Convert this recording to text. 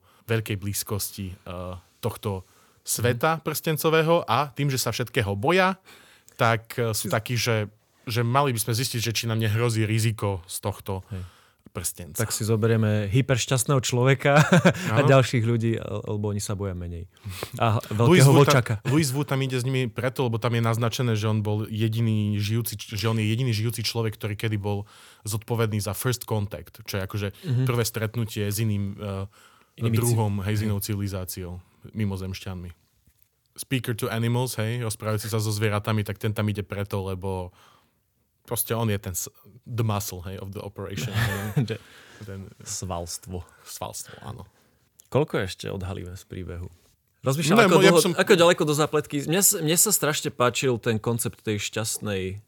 veľkej blízkosti uh, tohto sveta mm. prstencového a tým, že sa všetkého boja, tak uh, sú takí, že, že mali by sme zistiť, že či nám nehrozí riziko z tohto... Hej. Prstenca. Tak si zoberieme hyperšťastného človeka ano. a ďalších ľudí, lebo oni sa boja menej. A veľkého vočaka. Louis Vu tam ide s nimi preto, lebo tam je naznačené, že on bol jediný žijúci, že on je jediný žijúci človek, ktorý kedy bol zodpovedný za first contact, čo je akože prvé stretnutie s iným uh, in druhom hejzinou hej. civilizáciou mimozemšťanmi. Speaker to animals, hej, rozprávajúci sa so zvieratami, tak ten tam ide preto, lebo Proste on je ten s- the muscle hey, of the operation. Hey, ten svalstvo. Svalstvo, áno. Koľko ešte odhalíme z príbehu? Zamýšľam no ako, neviem, doho, ja som... ako ďaleko do zapletky. Mne, mne sa strašne páčil ten koncept tej šťastnej